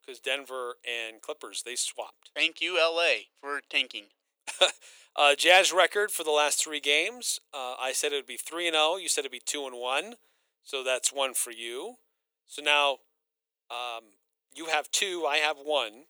Denver and Clippers, they swapped. Thank you, LA, for tanking. uh, jazz record for the last three games. Uh, I said it would be 3 and 0. You said it would be 2 and 1. So that's one for you so now um, you have two i have one